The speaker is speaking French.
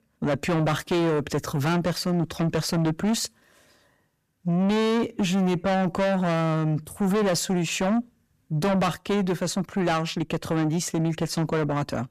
On a pu embarquer euh, peut-être 20 personnes ou 30 personnes de plus, mais je n'ai pas encore euh, trouvé la solution. D'embarquer de façon plus large les 90, les 1400 collaborateurs.